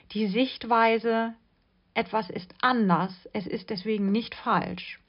die Sichtweise, etwas ist anders, es ist deswegen nicht falsch.